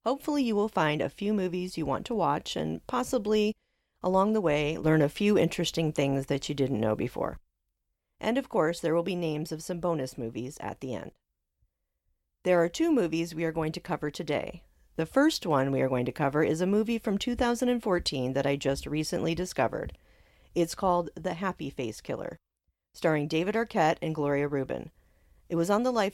Hopefully, you will find a few movies you want to watch and possibly, along the way, learn a few interesting things that you didn't know before. And of course, there will be names of some bonus movies at the end. There are two movies we are going to cover today. The first one we are going to cover is a movie from 2014 that I just recently discovered. It's called The Happy Face Killer, starring David Arquette and Gloria Rubin. It was on the